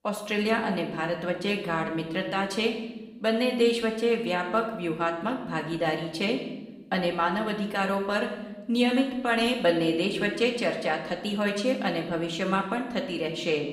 Australia અને ભારત વચ્ચે ગાઢ મિત્રતા છે બંને દેશ વચ્ચે વ્યાપક વ્યૂહાત્મક ભાગીદારી છે અને માનવ અધિકારો પર નિયમિતપણે બંને દેશ વચ્ચે ચર્ચા થતી હોય છે અને ભવિષ્યમાં પણ થતી રહેશે